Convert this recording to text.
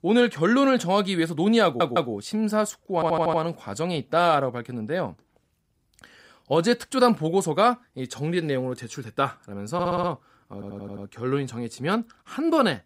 오늘 결론을 정하기 위해서 논의하고 심사숙고하는 과정에 있다라고 밝혔는데요. 어제 특조단 보고서가 이 정리된 내용으로 제출됐다라면서 어, 결론이 정해지면 한 번에